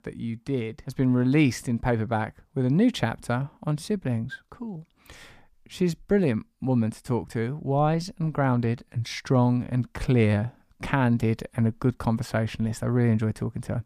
That You Did, has been released in paperback with a new chapter on siblings. Cool. She's a brilliant woman to talk to, wise and grounded, and strong and clear candid and a good conversationalist i really enjoy talking to